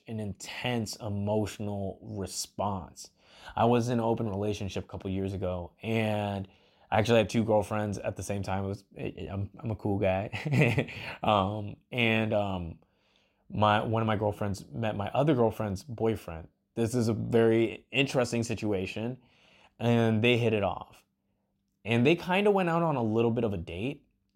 an intense emotional response i was in an open relationship a couple years ago and Actually, I had two girlfriends at the same time. I was, I'm, I'm, a cool guy, um, and um, my one of my girlfriends met my other girlfriend's boyfriend. This is a very interesting situation, and they hit it off, and they kind of went out on a little bit of a date.